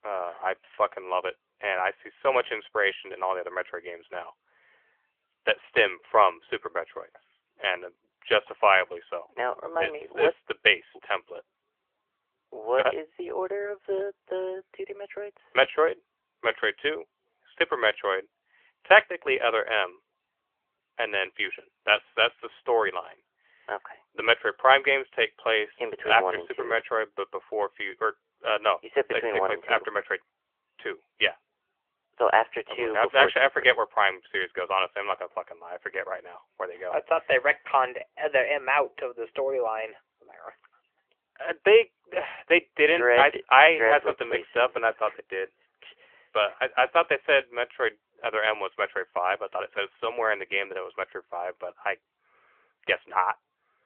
i fucking love it and i see so much inspiration in all the other metroid games now that stem from super metroid and justifiably so. Now, remind it's, me what's it's the base template. What is the order of the the two D Metroids? Metroid, Metroid Two, Super Metroid, technically other M, and then Fusion. That's that's the storyline. Okay. The Metroid Prime games take place In after one and Super two. Metroid but before Fusion. Or uh, no, you said between they take one place and two. After Metroid Two, yeah. So after two, I actually, Super. I forget where Prime series goes. Honestly, I'm not going to fucking lie. I forget right now where they go. I thought they retconned other M out of the storyline. Uh, they they didn't. Dread, I, I Dread had something replaces. mixed up and I thought they did. But I, I thought they said Metroid, other M was Metroid 5. I thought it said somewhere in the game that it was Metroid 5, but I guess not.